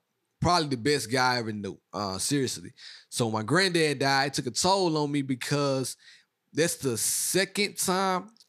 probably the best guy I ever knew. Uh seriously. So my granddad died, It took a toll on me because that's the second time